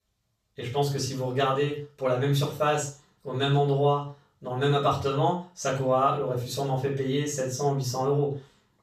Et je pense que si vous regardez pour la même surface, au même endroit, dans le même appartement, Sakura aurait sûrement fait payer 700 ou 800 euros.